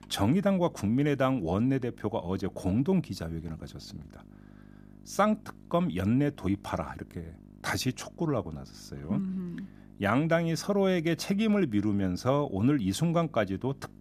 정의당과 국민의당 원내 대표가 어제 공동 기자회견을 가졌습니다. 쌍특검 연내 도입하라 이렇게 다시 촉구를 하고 나섰어요. 음. 양당이 서로에게 책임을 미루면서 오늘 이 순간까지도